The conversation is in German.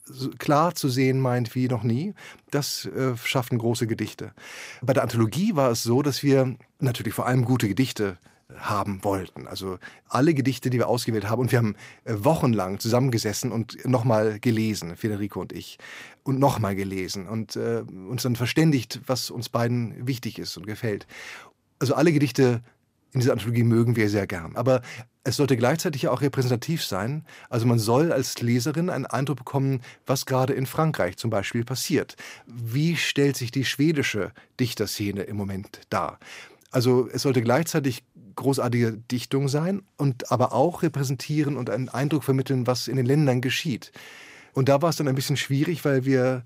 klar zu sehen meint wie noch nie, das schaffen große Gedichte. Bei der Anthologie war es so, dass wir natürlich vor allem gute Gedichte. Haben wollten. Also, alle Gedichte, die wir ausgewählt haben, und wir haben wochenlang zusammengesessen und nochmal gelesen, Federico und ich, und nochmal gelesen und äh, uns dann verständigt, was uns beiden wichtig ist und gefällt. Also, alle Gedichte in dieser Anthologie mögen wir sehr gern. Aber es sollte gleichzeitig ja auch repräsentativ sein. Also, man soll als Leserin einen Eindruck bekommen, was gerade in Frankreich zum Beispiel passiert. Wie stellt sich die schwedische Dichterszene im Moment dar? Also, es sollte gleichzeitig. Großartige Dichtung sein und aber auch repräsentieren und einen Eindruck vermitteln, was in den Ländern geschieht. Und da war es dann ein bisschen schwierig, weil wir